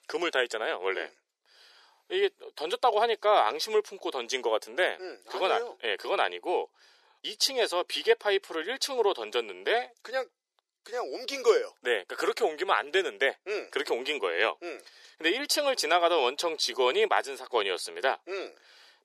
금을 다 했잖아요, 원래. 음. 이게 던졌다고 하니까 앙심을 품고 던진 것 같은데, 음, 그건, 아니에요. 아, 네, 그건 아니고. 2 층에서 비계 파이프를 1층으로 던졌는데 그냥. 그냥 옮긴 거예요. 네. 그러니까 그렇게 옮기면 안 되는데, 음. 그렇게 옮긴 거예요. 음. 근데 1층을 지나가던 원청 직원이 맞은 사건이었습니다.